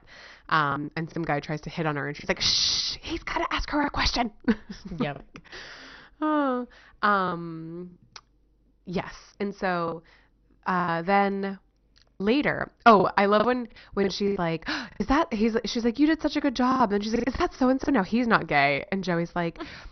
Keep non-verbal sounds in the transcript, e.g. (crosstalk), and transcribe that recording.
um, and some guy tries to hit on her, and she's like, "Shh, he's got to ask her a question." (laughs) yep. (laughs) oh. Um. Yes, and so uh, then later. Oh, I love when when she's like, oh, "Is that he's?" Like, she's like, "You did such a good job." And then she's like, "Is that so and so?" No, he's not gay. And Joey's like,